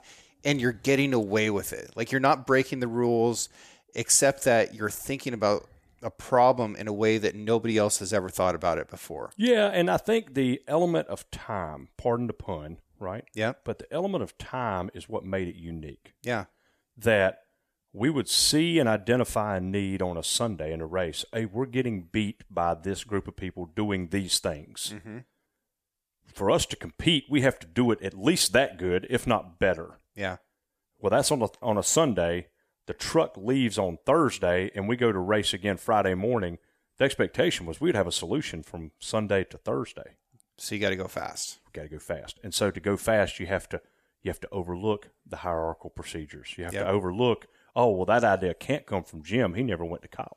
and you're getting away with it. Like you're not breaking the rules, except that you're thinking about a problem in a way that nobody else has ever thought about it before. Yeah, and I think the element of time, pardon the pun, right? Yeah, but the element of time is what made it unique. Yeah, that. We would see and identify a need on a Sunday in a race. Hey, we're getting beat by this group of people doing these things. Mm-hmm. For us to compete, we have to do it at least that good, if not better. Yeah. Well, that's on a, on a Sunday. The truck leaves on Thursday, and we go to race again Friday morning. The expectation was we'd have a solution from Sunday to Thursday. So you got to go fast. Got to go fast. And so to go fast, you have to you have to overlook the hierarchical procedures. You have yep. to overlook oh well that idea can't come from jim he never went to